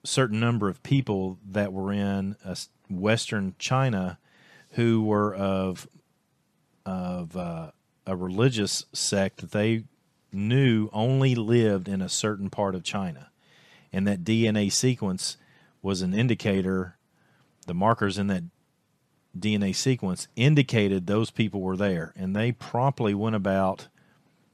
certain number of people that were in a Western China, who were of. Of uh, a religious sect that they knew only lived in a certain part of China. And that DNA sequence was an indicator, the markers in that DNA sequence indicated those people were there. And they promptly went about